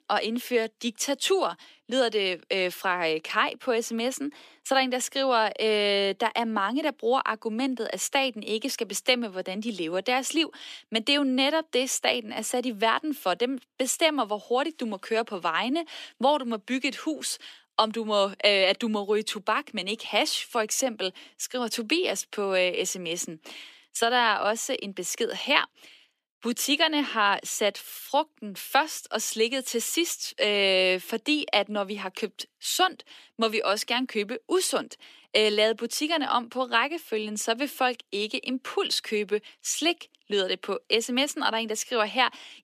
og indføre diktatur? Lider det øh, fra Kai på sms'en. Så der er der en, der skriver, øh, der er mange, der bruger argumentet, at staten ikke skal bestemme, hvordan de lever deres liv. Men det er jo netop det, staten er sat i verden for. Dem bestemmer, hvor hurtigt du må køre på vejene, hvor du må bygge et hus, om du må, øh, at du må ryge tobak, men ikke hash, for eksempel, skriver Tobias på øh, sms'en. Så der er også en besked her. Butikkerne har sat frugten først og slikket til sidst, øh, fordi at når vi har købt sundt, må vi også gerne købe usundt. Lad butikkerne om på rækkefølgen, så vil folk ikke impulskøbe slik, lyder det på sms'en. Og der er en, der skriver her,